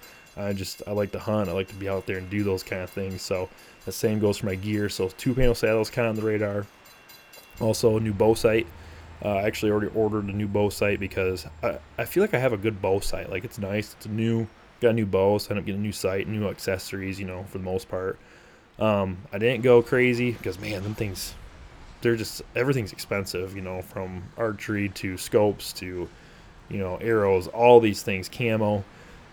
i just i like to hunt i like to be out there and do those kind of things so the same goes for my gear so two panel saddles kind of on the radar also a new bow sight I uh, actually already ordered a new bow site because I, I feel like I have a good bow site. Like it's nice. It's a new. Got a new bow, so I don't get a new site, new accessories, you know, for the most part. Um, I didn't go crazy because man, them things they're just everything's expensive, you know, from archery to scopes to, you know, arrows, all these things, camo.